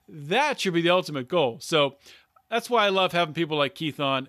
That should be the ultimate goal. So that's why I love having people like Keith on